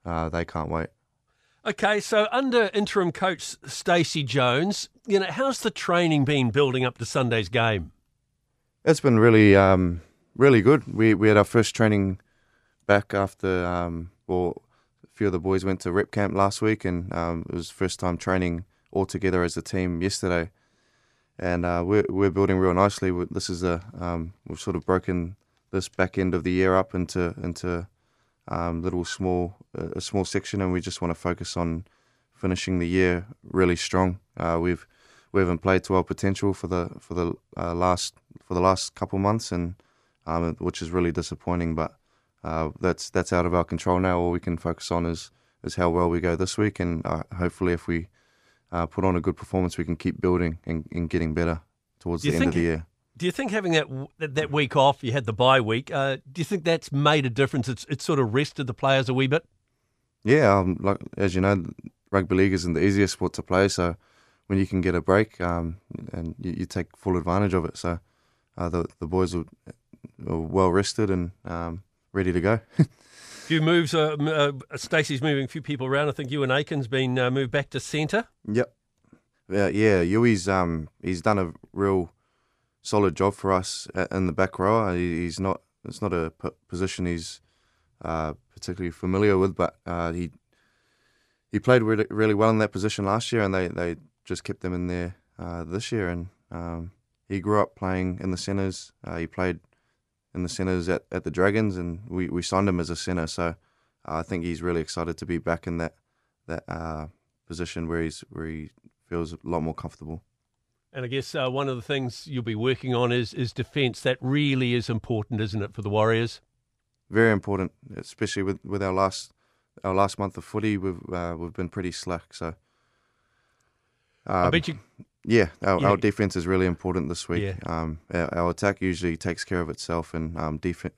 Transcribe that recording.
uh, they can't wait okay so under interim coach stacey jones you know how's the training been building up to sunday's game it's been really, um, really good. We, we had our first training back after, um, well, a few of the boys went to rep camp last week, and um, it was first time training all together as a team yesterday, and uh, we're, we're building real nicely. This is a um, we've sort of broken this back end of the year up into into um, little small a small section, and we just want to focus on finishing the year really strong. Uh, we've we haven't played to our potential for the for the uh, last. For the last couple of months and um which is really disappointing but uh that's that's out of our control now all we can focus on is is how well we go this week and uh, hopefully if we uh, put on a good performance we can keep building and, and getting better towards the think, end of the year do you think having that that week off you had the bye week uh do you think that's made a difference it's it's sort of rested the players a wee bit yeah um, like as you know rugby league isn't the easiest sport to play so when you can get a break um and you, you take full advantage of it so uh, the the boys are well rested and um, ready to go. a few moves. Uh, uh, Stacey's moving a few people around. I think you and has been uh, moved back to centre. Yep. Uh, yeah. Yeah. Um, he's done a real solid job for us at, in the back row. He, he's not. It's not a p- position he's uh, particularly familiar with. But uh, he he played really, really well in that position last year, and they, they just kept him in there uh, this year and. Um, he grew up playing in the centres. Uh, he played in the centres at, at the Dragons, and we, we signed him as a centre. So I think he's really excited to be back in that that uh, position where he's where he feels a lot more comfortable. And I guess uh, one of the things you'll be working on is, is defence. That really is important, isn't it, for the Warriors? Very important, especially with, with our last our last month of footy. We've uh, we've been pretty slack. So um, I bet you. Yeah our, yeah, our defense is really important this week. Yeah. Um, our, our attack usually takes care of itself, and um, def-